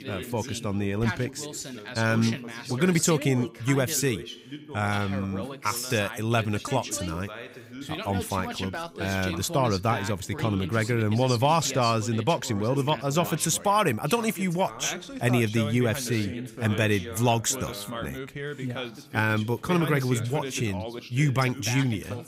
uh, focused on the Olympics. Um, we're going to be talking UFC um, after eleven o'clock tonight on Fight Club. Uh, the star of that is obviously Conor McGregor, and one of our stars in the boxing world has offered to spar him. I don't know if you watch any of the UFC embedded vlog stuff, Nick. Yeah. Um, but Conor McGregor was watching Eubank Jr.